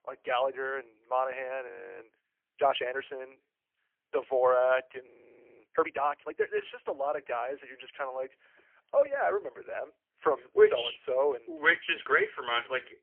like Gallagher and Monahan and Josh Anderson, Dvorak and Kirby Doc. Like there, there's just a lot of guys that you're just kind of like, oh yeah, I remember them from so and so, and which is great for Mon. Like